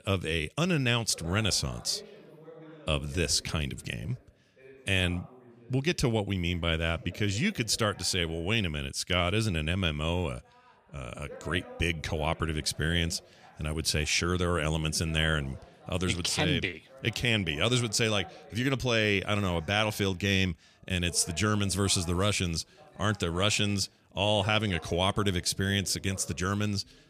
of a unannounced renaissance of this kind of game and we'll get to what we mean by that because you could start to say well wait a minute scott isn't an mmo a, a great big cooperative experience and i would say sure there are elements in there and others it would say be. it can be others would say like if you're going to play i don't know a battlefield game and it's the Germans versus the Russians. Aren't the Russians all having a cooperative experience against the Germans?